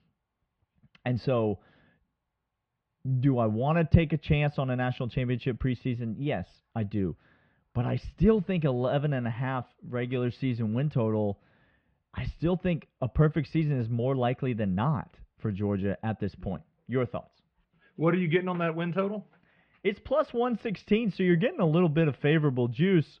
And so do I want to take a chance on a national championship preseason? Yes, I do. But I still think eleven and a half regular season win total, I still think a perfect season is more likely than not for Georgia at this point. Your thoughts? What are you getting on that win total? It's plus one sixteen. So you're getting a little bit of favorable juice